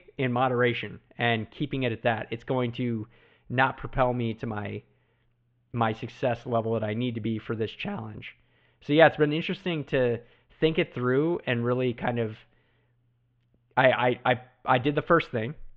in moderation and keeping it at that it's going to not propel me to my my success level that i need to be for this challenge so yeah it's been interesting to think it through and really kind of i i i, I did the first thing